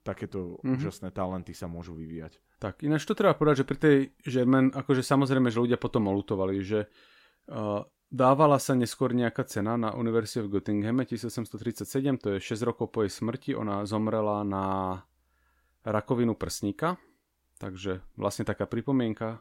takéto úžasné mm -hmm. talenty sa môžu vyvíjať. Tak, ináč to treba povedať, že pri tej žermen, akože samozrejme, že ľudia potom molutovali, že uh, Dávala sa neskôr nejaká cena na Univerzite v Göttingheme 1837, to je 6 rokov po jej smrti, ona zomrela na rakovinu prsníka. Takže vlastne taká pripomienka,